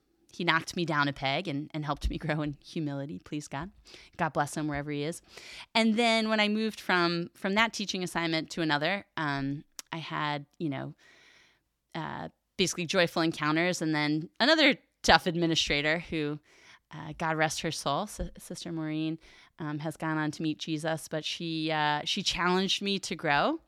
he knocked me down a peg and, and helped me grow in humility please god god bless him wherever he is and then when i moved from from that teaching assignment to another um, i had you know uh, basically joyful encounters and then another tough administrator who uh, god rest her soul S- sister maureen um, has gone on to meet jesus but she uh, she challenged me to grow